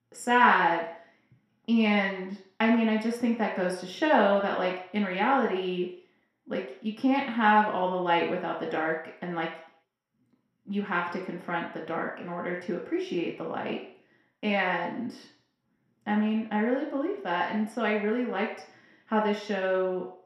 sad. And I mean, I just think that goes to show that, like, in reality, like, you can't have all the light without the dark. And, like, you have to confront the dark in order to appreciate the light. And I mean, I really believe that. And so I really liked how this show